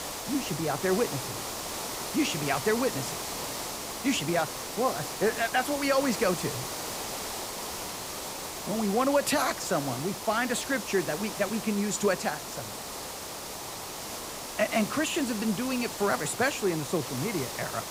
you should be out there witnessing. You should be out there witnessing. You should be out, well, that's what we always go to. When we want to attack someone, we find a scripture that we, that we can use to attack someone. And, and Christians have been doing it forever, especially in the social media era.